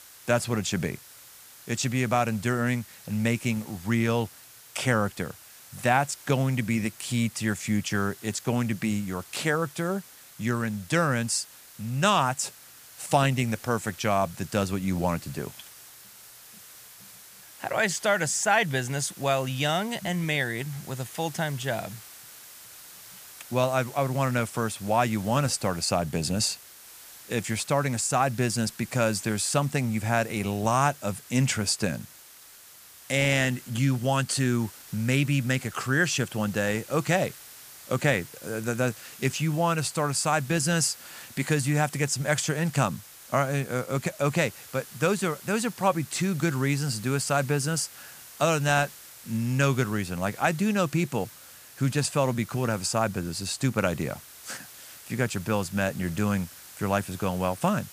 That's what it should be. It should be about enduring and making real. Character. That's going to be the key to your future. It's going to be your character, your endurance, not finding the perfect job that does what you want it to do. How do I start a side business while young and married with a full time job? Well, I would want to know first why you want to start a side business. If you're starting a side business because there's something you've had a lot of interest in. And you want to maybe make a career shift one day, okay. Okay. Uh, the, the, if you want to start a side business because you have to get some extra income, all right, uh, okay, okay. But those are, those are probably two good reasons to do a side business. Other than that, no good reason. Like, I do know people who just felt it'd be cool to have a side business, a stupid idea. if you got your bills met and you're doing, if your life is going well, fine,